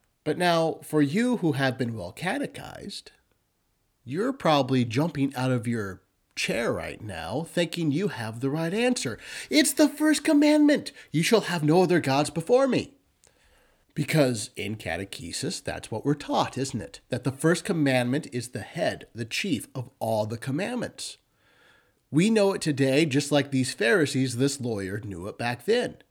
But now, for you who have been well catechized, you're probably jumping out of your chair right now, thinking you have the right answer. It's the first commandment! You shall have no other gods before me. Because in catechesis, that's what we're taught, isn't it? That the first commandment is the head, the chief of all the commandments. We know it today just like these Pharisees, this lawyer, knew it back then.